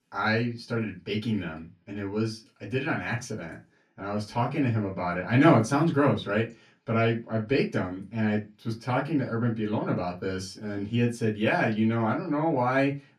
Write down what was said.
I started baking them, and it was I did it on accident. And I was talking to him about it. I know it sounds gross, right? But I I baked them, and I was talking to Urban Bilon about this, and he had said, "Yeah, you know, I don't know why."